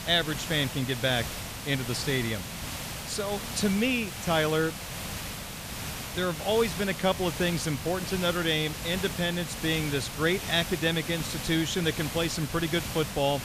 average fan can get back into the stadium. So, to me, Tyler, there have always been a couple of things important to Notre Dame independence being this great academic institution that can play some pretty good football,